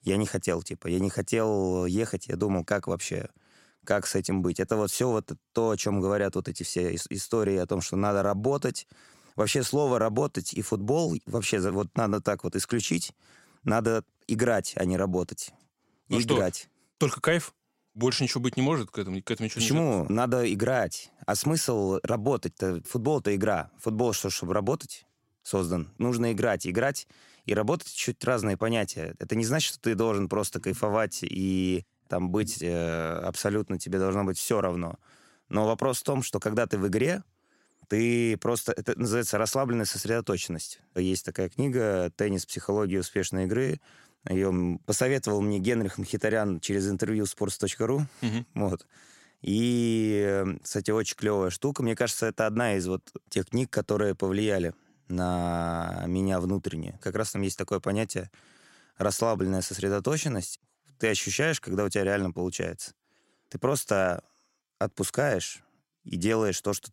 Я не хотел, типа. Я не хотел ехать. Я думал, как вообще? Как с этим быть? Это вот все вот то, о чем говорят вот эти все истории о том, что надо работать. Вообще слово работать и футбол вообще вот надо так вот исключить. Надо играть, а не работать. А и что, играть. Только кайф. Больше ничего быть не может к этому, к этому ничего Почему не надо играть? А смысл работать? Футбол-то игра. Футбол что, чтобы работать создан? Нужно играть, играть и работать. Чуть разные понятия. Это не значит, что ты должен просто кайфовать и там быть э, абсолютно тебе должно быть все равно, но вопрос в том, что когда ты в игре, ты просто это называется расслабленная сосредоточенность. Есть такая книга "Теннис психология успешной игры", ее посоветовал мне Генрих Мхитарян через интервью Sports.ru, uh-huh. вот. И, кстати, очень клевая штука. Мне кажется, это одна из вот тех книг, которые повлияли на меня внутренне. Как раз там есть такое понятие расслабленная сосредоточенность. Ты ощущаешь, когда у тебя реально получается. Ты просто отпускаешь и делаешь то, что